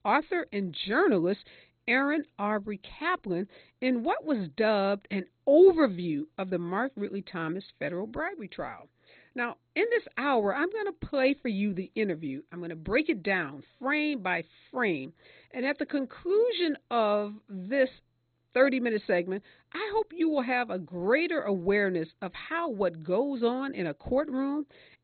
author and journalist, Aaron Aubrey Kaplan, in what was dubbed an overview of the Mark Ridley Thomas federal bribery trial. Now, in this hour, I'm going to play for you the interview. I'm going to break it down frame by frame. And at the conclusion of this 30 minute segment, I hope you will have a greater awareness of how what goes on in a courtroom